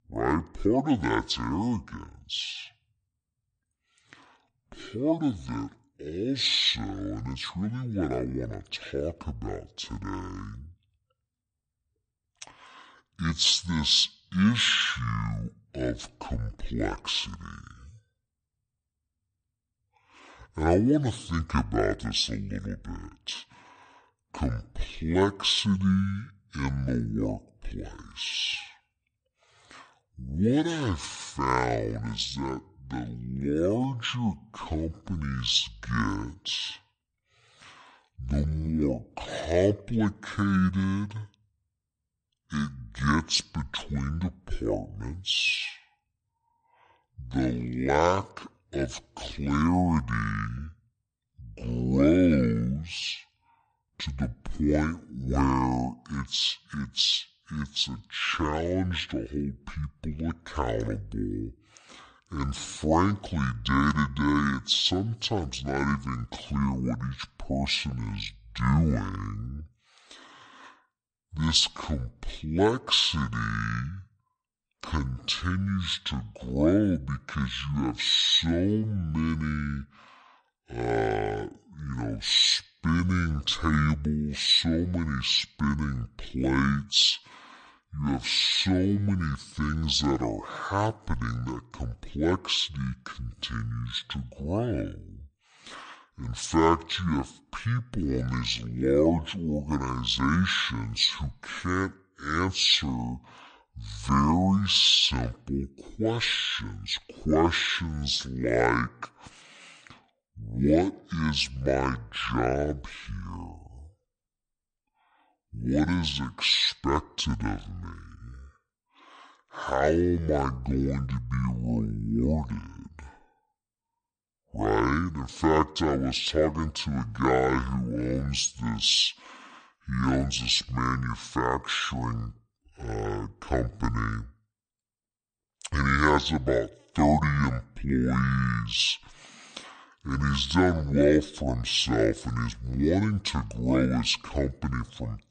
right? Part of that's arrogance. Part of it also, and it's really what I want to talk about today, it's this issue of complexity. And I want to think about this a little bit. Complexity in the workplace. What I've found is that the larger companies get the more complicated it gets between departments the lack of clarity grows to the point where it's it's it's a challenge to hold people accountable and frankly day to day it's sometimes not even clear what each person is doing this complexity continues to grow because you have so many uh, you know, spinning tables, so many spinning plates. You have so many things that are happening that complexity continues to grow. In fact, you have people in these large organizations who can't answer very simple questions. Questions like, What is my job here? What is expected of me? How am I going to be rewarded? Right? In fact, I was talking to a guy who owns this, he owns this manufacturing uh, company and he has about 30 employees and he's done well for himself and he's wanting to grow his company from